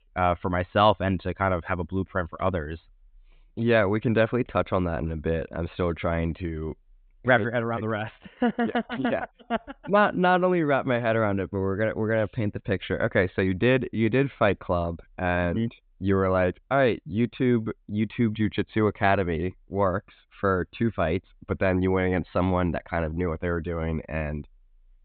uh, for myself and to kind of have a blueprint for others yeah we can definitely touch on that in a bit i'm still trying to wrap your head around the rest yeah, yeah. Not, not only wrap my head around it but we're gonna we're gonna paint the picture okay so you did you did fight club and Indeed. you were like all right youtube youtube jiu-jitsu academy works for two fights but then you went against someone that kind of knew what they were doing and